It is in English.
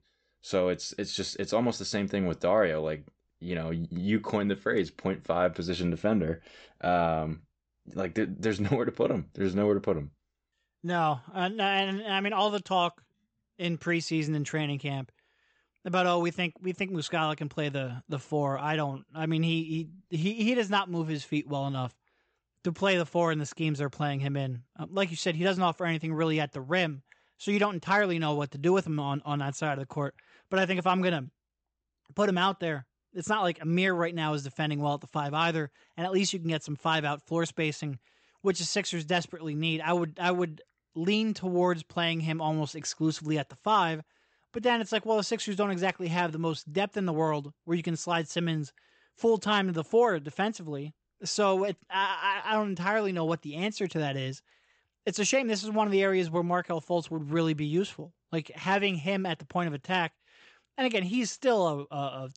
So it's it's just it's almost the same thing with Dario. Like you know you coined the phrase .5 five position defender." Um, like there, there's nowhere to put him. There's nowhere to put him. No, and I, I mean all the talk in preseason and training camp about oh, we think we think Muscala can play the the four I don't I mean he, he he he does not move his feet well enough to play the four in the schemes they're playing him in like you said he doesn't offer anything really at the rim so you don't entirely know what to do with him on on that side of the court but I think if I'm going to put him out there it's not like Amir right now is defending well at the five either and at least you can get some five out floor spacing which the Sixers desperately need I would I would lean towards playing him almost exclusively at the five but then it's like well the Sixers don't exactly have the most depth in the world where you can slide Simmons full-time to the four defensively so it I, I don't entirely know what the answer to that is it's a shame this is one of the areas where Markel Fultz would really be useful like having him at the point of attack and again he's still a